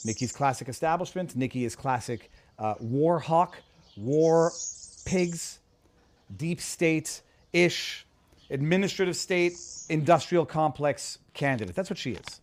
Nikki's classic establishment. Nikki is classic uh, war hawk, war pigs, deep state ish, administrative state, industrial complex candidate. That's what she is.